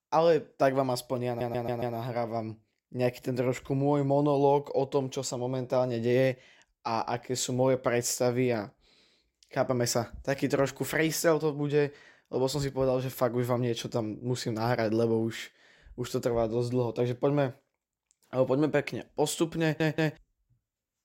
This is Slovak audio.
ale tak vám aspoň ja nahrávam nejaký ten trošku môj monológ o tom, čo sa momentálne deje a aké sú moje predstavy a chápame sa, taký trošku freestyle to bude, lebo som si povedal, že fakt už vám niečo tam musím nahrať, lebo už, už to trvá dosť dlho. Takže poďme, ale poďme pekne postupne.